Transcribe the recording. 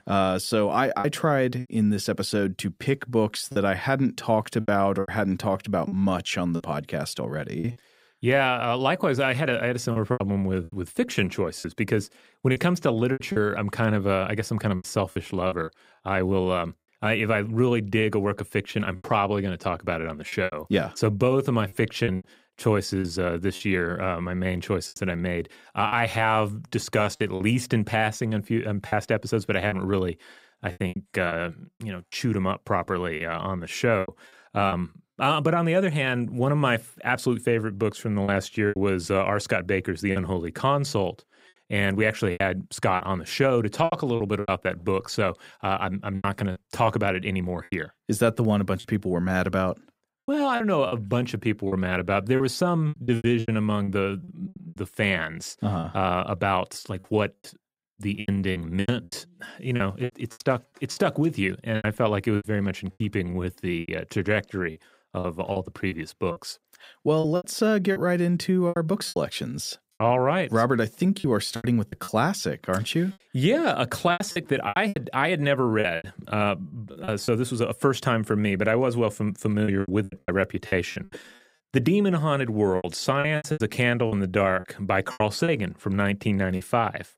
so I, I tried in this episode to pick books that I hadn't talked about or hadn't talked about much on the podcast already. Yeah. Uh, likewise, I had, a, I had a similar problem with with fiction choices because when it comes to literature, I'm kind of a I guess I'm kind of a selfish lover. I will um, I, if I really dig a work of fiction, I'm probably going to talk about it on the show. Yeah. So both of my fiction choices uh, this year, uh, my main choices that I made, uh, I have discussed at least in passing in, few, in past episodes, but I haven't really, I think, uh, you know, chewed them up properly uh, on the show. Um, uh, but on the other hand, one of my f- absolute favorite books from the last year was uh, R. Scott Baker's *The Unholy Consult*, and we actually had Scott on the show to talk a little bit about that book. So uh, I'm, I'm not going to talk about it anymore here. Is that the one a bunch of people were mad about? Well, I don't know. A bunch of people were mad about. There was some division among the the fans uh-huh. uh, about like what the ending meant. You know, it, it stuck. It stuck with you, and I felt like it was very much in keeping with the uh, trajectory. Of all the previous books, well, let's uh, get right into our book selections. All right, Robert, I think you are starting with a classic, aren't you? Yeah, a classic that I had I had never read, uh, uh, so this was a first time for me. But I was well f- familiar with it by reputation. The Demon Haunted World: Science as a Candle in the Dark by Carl Sagan from 1995.